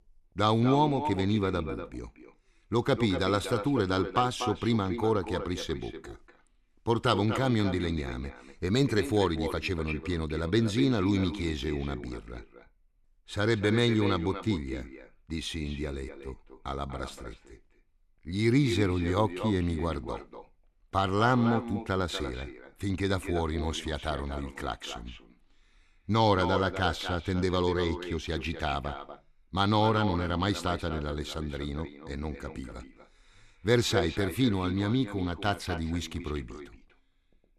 da un uomo che veniva da Bubbio. Lo capì dalla statura e dal passo prima ancora che aprisse bocca. Portava un camion di legname e mentre fuori gli facevano il pieno della benzina lui mi chiese una birra. Sarebbe meglio una bottiglia, dissi in dialetto, a labbra strette. Gli risero gli occhi e mi guardò. Parlammo tutta la sera, finché da fuori non sfiatarono il claxon. Nora dalla cassa tendeva l'orecchio, si agitava, ma Nora non era mai stata nell'Alessandrino e non capiva. Versai perfino al mio amico una tazza di whisky proibito.